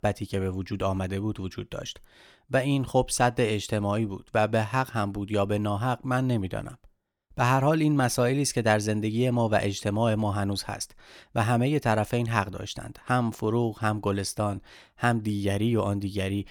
که به وجود آمده بود وجود داشت و این خب صد اجتماعی بود و به حق هم بود یا به ناحق من نمیدانم به هر حال این مسائلی است که در زندگی ما و اجتماع ما هنوز هست و همه طرفین حق داشتند هم فروغ هم گلستان هم دیگری و آن دیگری